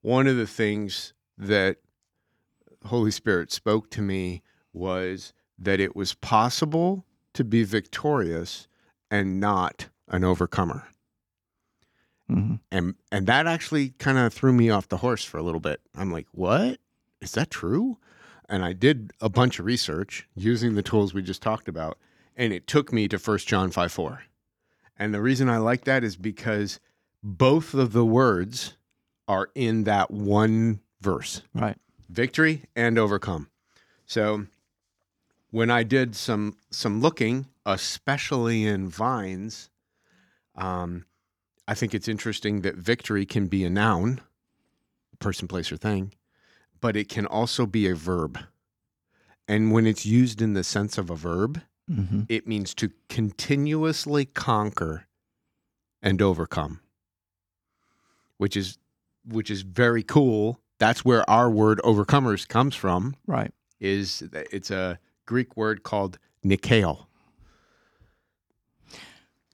one of the things that Holy Spirit spoke to me was that it was possible to be victorious and not an overcomer. Mm-hmm. And and that actually kind of threw me off the horse for a little bit. I'm like, what? Is that true? And I did a bunch of research using the tools we just talked about, and it took me to 1 John 5 4. And the reason I like that is because both of the words are in that one verse: right, victory and overcome. So, when I did some some looking, especially in vines, um, I think it's interesting that victory can be a noun, person, place, or thing, but it can also be a verb, and when it's used in the sense of a verb. Mm-hmm. it means to continuously conquer and overcome which is which is very cool that's where our word overcomers comes from right is it's a greek word called nikaio.